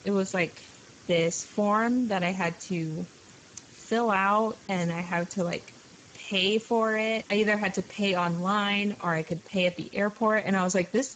it was like this form that I had to fill out and I had to like pay for it. I either had to pay online or I could pay at the airport. And I was like, this